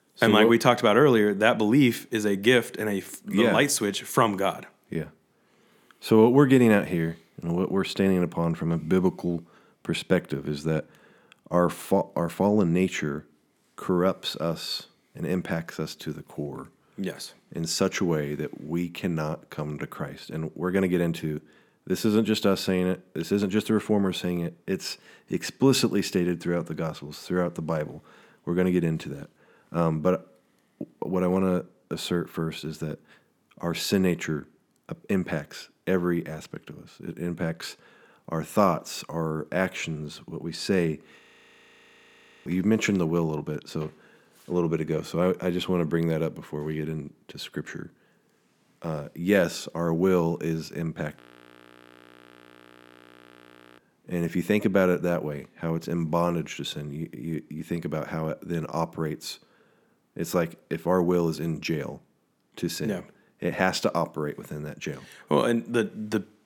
So and like what, we talked about earlier, that belief is a gift and a the yeah. light switch from God. Yeah. So what we're getting at here... And what we're standing upon from a biblical perspective is that our, fa- our fallen nature corrupts us and impacts us to the core. Yes, in such a way that we cannot come to Christ. And we're going to get into this isn't just us saying it. this isn't just the reformers saying it. It's explicitly stated throughout the gospels, throughout the Bible. We're going to get into that. Um, but what I want to assert first is that our sin nature impacts every aspect of us it impacts our thoughts our actions what we say you mentioned the will a little bit so a little bit ago so i, I just want to bring that up before we get into scripture uh, yes our will is impacted and if you think about it that way how it's in bondage to sin you, you, you think about how it then operates it's like if our will is in jail to sin no. It has to operate within that jail well, and the the